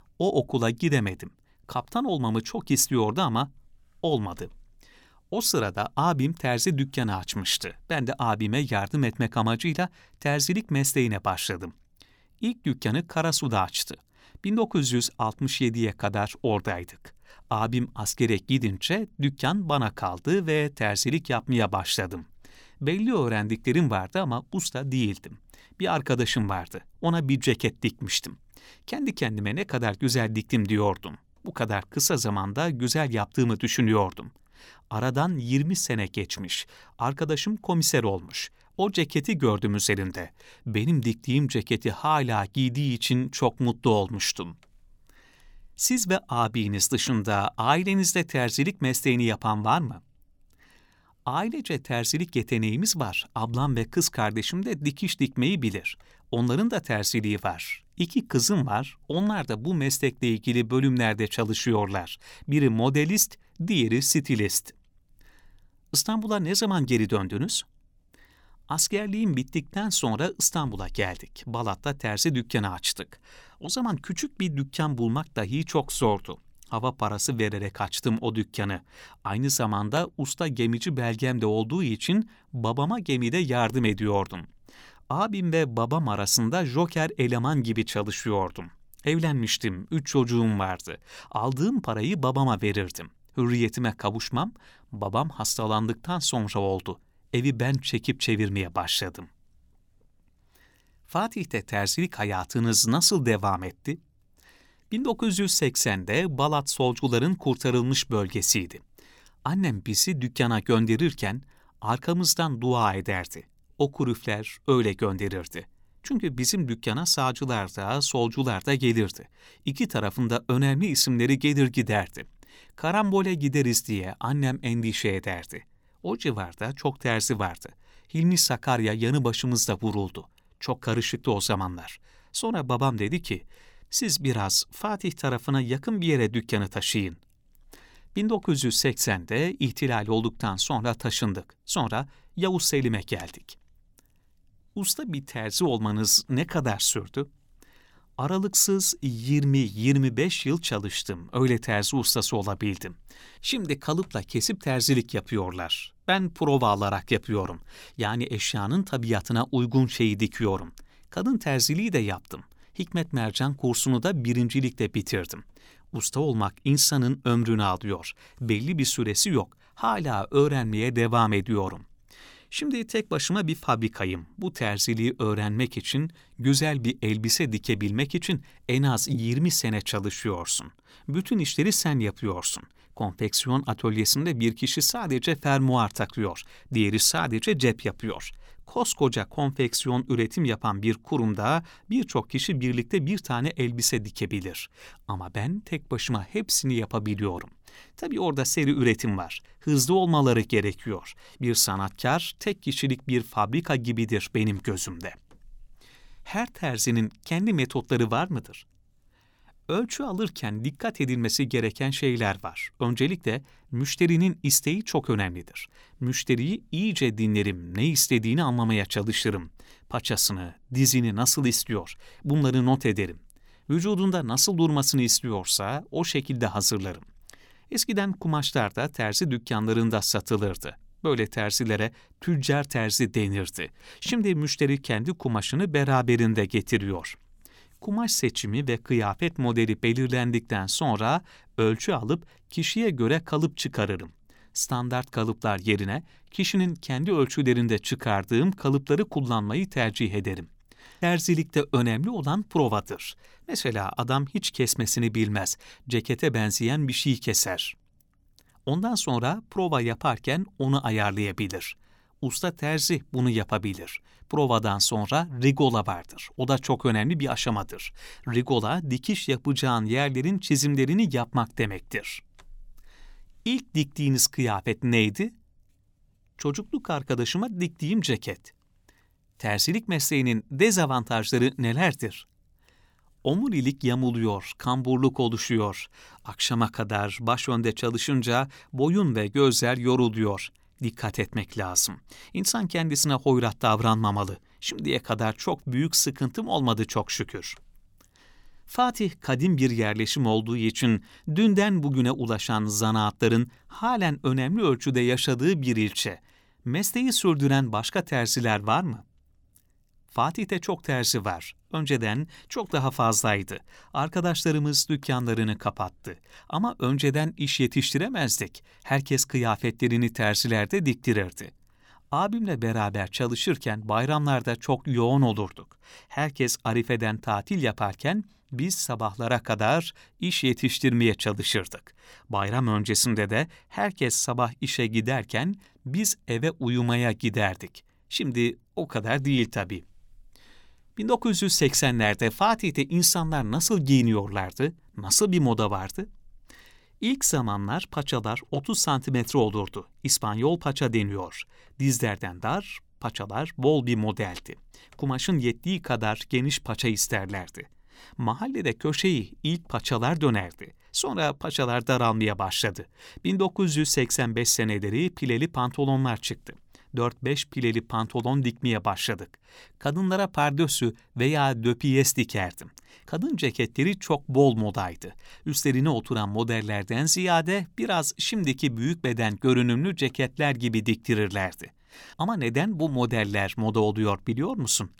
o okula gidemedim. Kaptan olmamı çok istiyordu ama olmadı. O sırada abim terzi dükkanı açmıştı. Ben de abime yardım etmek amacıyla terzilik mesleğine başladım. İlk dükkanı Karasu'da açtı. 1967'ye kadar oradaydık. Abim askere gidince dükkan bana kaldı ve terzilik yapmaya başladım. Belli öğrendiklerim vardı ama usta değildim. Bir arkadaşım vardı. Ona bir ceket dikmiştim. Kendi kendime ne kadar güzel diktim diyordum bu kadar kısa zamanda güzel yaptığımı düşünüyordum. Aradan 20 sene geçmiş, arkadaşım komiser olmuş, o ceketi gördüm üzerinde. Benim diktiğim ceketi hala giydiği için çok mutlu olmuştum. Siz ve abiniz dışında ailenizde terzilik mesleğini yapan var mı? Ailece terzilik yeteneğimiz var. Ablam ve kız kardeşim de dikiş dikmeyi bilir. Onların da terziliği var. ''İki kızım var, onlar da bu meslekle ilgili bölümlerde çalışıyorlar. Biri modelist, diğeri stilist.'' ''İstanbul'a ne zaman geri döndünüz?'' ''Askerliğim bittikten sonra İstanbul'a geldik. Balat'ta terzi dükkanı açtık. O zaman küçük bir dükkan bulmak dahi çok zordu. Hava parası vererek açtım o dükkanı. Aynı zamanda usta gemici belgemde olduğu için babama gemide yardım ediyordum.'' Abim ve babam arasında joker eleman gibi çalışıyordum. Evlenmiştim, üç çocuğum vardı. Aldığım parayı babama verirdim. Hürriyetime kavuşmam, babam hastalandıktan sonra oldu. Evi ben çekip çevirmeye başladım. Fatih'te terzilik hayatınız nasıl devam etti? 1980'de Balat Solcuların kurtarılmış bölgesiydi. Annem bizi dükkana gönderirken arkamızdan dua ederdi o kurifler öyle gönderirdi. Çünkü bizim dükkana sağcılar da, solcular da gelirdi. İki tarafında önemli isimleri gelir giderdi. Karambole gideriz diye annem endişe ederdi. O civarda çok terzi vardı. Hilmi Sakarya yanı başımızda vuruldu. Çok karışıktı o zamanlar. Sonra babam dedi ki, siz biraz Fatih tarafına yakın bir yere dükkanı taşıyın. 1980'de ihtilal olduktan sonra taşındık. Sonra Yavuz Selim'e geldik usta bir terzi olmanız ne kadar sürdü? Aralıksız 20-25 yıl çalıştım, öyle terzi ustası olabildim. Şimdi kalıpla kesip terzilik yapıyorlar. Ben prova alarak yapıyorum. Yani eşyanın tabiatına uygun şeyi dikiyorum. Kadın terziliği de yaptım. Hikmet Mercan kursunu da birincilikle bitirdim. Usta olmak insanın ömrünü alıyor. Belli bir süresi yok. Hala öğrenmeye devam ediyorum. Şimdi tek başıma bir fabrikayım. Bu terziliği öğrenmek için, güzel bir elbise dikebilmek için en az 20 sene çalışıyorsun. Bütün işleri sen yapıyorsun. Konfeksiyon atölyesinde bir kişi sadece fermuar takıyor, diğeri sadece cep yapıyor. Koskoca konfeksiyon üretim yapan bir kurumda birçok kişi birlikte bir tane elbise dikebilir. Ama ben tek başıma hepsini yapabiliyorum. Tabii orada seri üretim var. Hızlı olmaları gerekiyor. Bir sanatkar tek kişilik bir fabrika gibidir benim gözümde. Her terzinin kendi metotları var mıdır? Ölçü alırken dikkat edilmesi gereken şeyler var. Öncelikle müşterinin isteği çok önemlidir. Müşteriyi iyice dinlerim, ne istediğini anlamaya çalışırım. Paçasını, dizini nasıl istiyor, bunları not ederim. Vücudunda nasıl durmasını istiyorsa o şekilde hazırlarım. Eskiden kumaşlar da terzi dükkanlarında satılırdı. Böyle terzilere tüccar terzi denirdi. Şimdi müşteri kendi kumaşını beraberinde getiriyor kumaş seçimi ve kıyafet modeli belirlendikten sonra ölçü alıp kişiye göre kalıp çıkarırım. Standart kalıplar yerine kişinin kendi ölçülerinde çıkardığım kalıpları kullanmayı tercih ederim. Terzilikte önemli olan provadır. Mesela adam hiç kesmesini bilmez, cekete benzeyen bir şey keser. Ondan sonra prova yaparken onu ayarlayabilir. Usta terzi bunu yapabilir. Provadan sonra rigola vardır. O da çok önemli bir aşamadır. Rigola dikiş yapacağın yerlerin çizimlerini yapmak demektir. İlk diktiğiniz kıyafet neydi? Çocukluk arkadaşıma diktiğim ceket. Tersilik mesleğinin dezavantajları nelerdir? Omurilik yamuluyor, kamburluk oluşuyor. Akşama kadar baş önde çalışınca boyun ve gözler yoruluyor dikkat etmek lazım. İnsan kendisine hoyrat davranmamalı. Şimdiye kadar çok büyük sıkıntım olmadı çok şükür. Fatih kadim bir yerleşim olduğu için dünden bugüne ulaşan zanaatların halen önemli ölçüde yaşadığı bir ilçe. Mesleği sürdüren başka tersiler var mı? Fatih'te çok terzi var. Önceden çok daha fazlaydı. Arkadaşlarımız dükkanlarını kapattı. Ama önceden iş yetiştiremezdik. Herkes kıyafetlerini terzilerde diktirirdi. Abimle beraber çalışırken bayramlarda çok yoğun olurduk. Herkes Arife'den tatil yaparken biz sabahlara kadar iş yetiştirmeye çalışırdık. Bayram öncesinde de herkes sabah işe giderken biz eve uyumaya giderdik. Şimdi o kadar değil tabi. 1980'lerde Fatih'te insanlar nasıl giyiniyorlardı? Nasıl bir moda vardı? İlk zamanlar paçalar 30 santimetre olurdu. İspanyol paça deniyor. Dizlerden dar, paçalar bol bir modeldi. Kumaşın yettiği kadar geniş paça isterlerdi. Mahallede köşeyi ilk paçalar dönerdi. Sonra paçalar daralmaya başladı. 1985 seneleri pileli pantolonlar çıktı. 4-5 pileli pantolon dikmeye başladık. Kadınlara pardösü veya döpiyes dikerdim. Kadın ceketleri çok bol modaydı. Üstlerine oturan modellerden ziyade biraz şimdiki büyük beden görünümlü ceketler gibi diktirirlerdi. Ama neden bu modeller moda oluyor biliyor musun?